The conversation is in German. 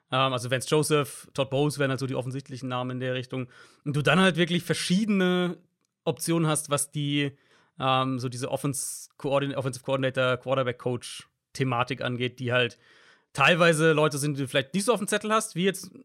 Also, Vance Joseph, Todd Bowes wären halt so die offensichtlichen Namen in der Richtung. Und du dann halt wirklich verschiedene Optionen hast, was die, ähm, so diese Koordin- Offensive Coordinator, Quarterback Coach Thematik angeht, die halt teilweise Leute sind, die du vielleicht nicht so auf dem Zettel hast, wie jetzt